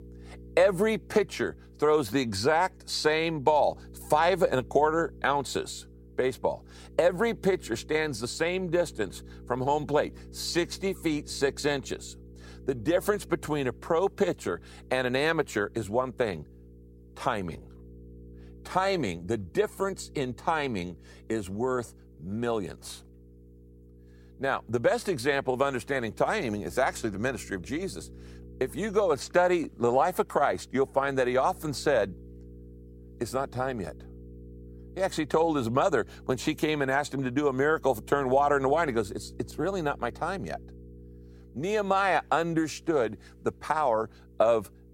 Every pitcher throws the exact same ball, five and a quarter ounces baseball. Every pitcher stands the same distance from home plate, 60 feet, six inches. The difference between a pro pitcher and an amateur is one thing timing. Timing, the difference in timing is worth millions. Now, the best example of understanding timing is actually the ministry of Jesus if you go and study the life of christ you'll find that he often said it's not time yet he actually told his mother when she came and asked him to do a miracle to turn water into wine he goes it's, it's really not my time yet nehemiah understood the power of